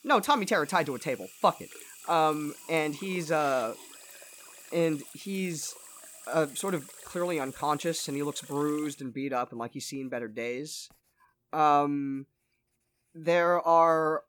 no, Tommy Terror tied to a table. Fuck it. Um and he's uh and he's uh sort of clearly unconscious and he looks bruised and beat up and like he's seen better days. Um there are